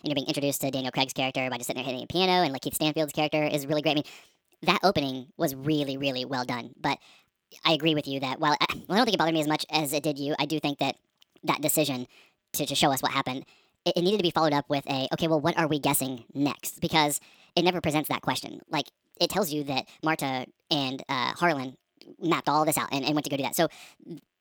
and you're being introduced to Daniel Craig's character by just sitting there hitting a piano, and like Keith Stanfield's character is really great. I mean, that opening was really, really well done, but. I agree with you that while I, well, I don't think it bothered me as much as it did you. I do think that that decision to, to show us what happened it, it needed to be followed up with a okay, well, what are we guessing next? Because it never presents that question. Like it tells you that Marta and uh, Harlan mapped all this out and and went to go do that. So.